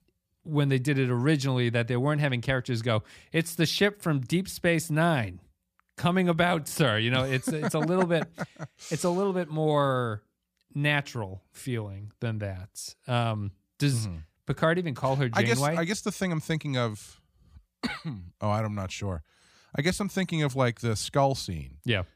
when they did it originally that they weren't having characters go, "It's the ship from deep space 9 coming about, sir." You know, it's it's a little bit it's a little bit more natural feeling than that. Um does mm-hmm. Picard even call her. Jane I guess. White? I guess the thing I'm thinking of. oh, I'm not sure. I guess I'm thinking of like the skull scene. Yeah.